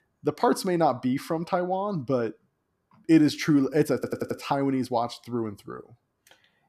The parts may not be from Taiwan, but it is true. It's a Taiwanese watch through and through.